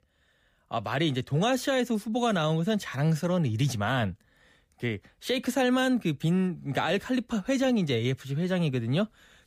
아 말이 이제 동아시아에서 후보가 나온 것은 자랑스러운 일이지만 그 쉐이크 살만 그빈그알 그러니까 칼리파 회장이 이제 a f g 회장이거든요.